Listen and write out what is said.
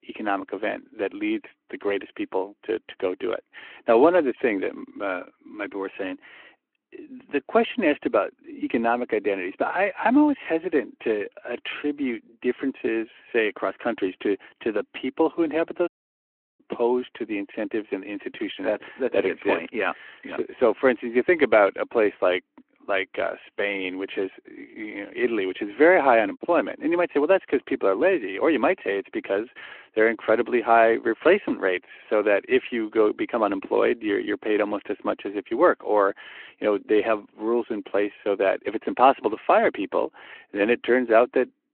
economic event that leads the greatest people to, to go do it. Now, one other thing that uh, might be worth saying, the question asked about economic identities, but I, am always hesitant to attribute differences, say, across countries to, to the people who inhabit those opposed to the incentives and the institutions. That's, that's that a exist. good point. Yeah. yeah. So, so, for instance, you think about a place like, like uh, Spain, which is you know Italy, which is very high unemployment, and you might say, well, that's because people are lazy or you might say it's because they're incredibly high replacement rates so that if you go become unemployed you're, you're paid almost as much as if you work or you know they have rules in place so that if it's impossible to fire people, then it turns out that